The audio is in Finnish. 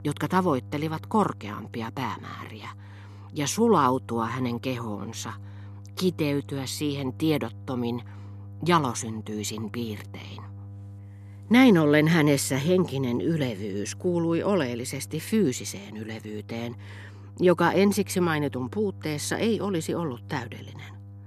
jotka tavoittelivat korkeampia päämääriä, ja sulautua hänen kehoonsa, kiteytyä siihen tiedottomin, jalosyntyisin piirtein. Näin ollen hänessä henkinen ylevyys kuului oleellisesti fyysiseen ylevyyteen, joka ensiksi mainitun puutteessa ei olisi ollut täydellinen.